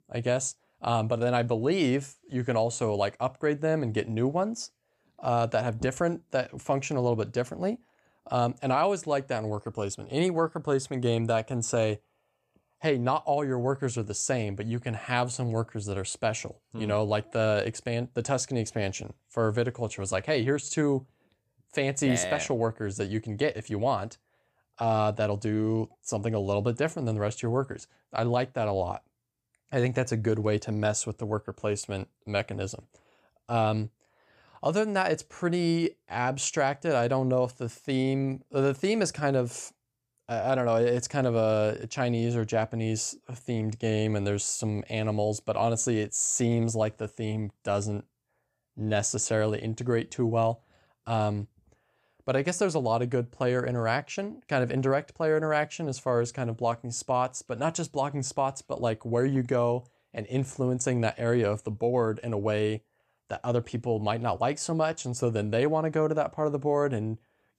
I guess. Um, but then I believe you can also like upgrade them and get new ones uh, that have different that function a little bit differently. Um, and I always like that in worker placement. Any worker placement game that can say, "Hey, not all your workers are the same, but you can have some workers that are special." Mm-hmm. You know, like the expand the Tuscany expansion for viticulture was like, "Hey, here's two fancy nah. special workers that you can get if you want uh, that'll do something a little bit different than the rest of your workers." I like that a lot. I think that's a good way to mess with the worker placement mechanism. Um, other than that, it's pretty abstracted. I don't know if the theme... The theme is kind of... I don't know. It's kind of a Chinese or Japanese themed game. And there's some animals. But honestly, it seems like the theme doesn't necessarily integrate too well. Um... But I guess there's a lot of good player interaction, kind of indirect player interaction as far as kind of blocking spots, but not just blocking spots, but like where you go and influencing that area of the board in a way that other people might not like so much and so then they want to go to that part of the board and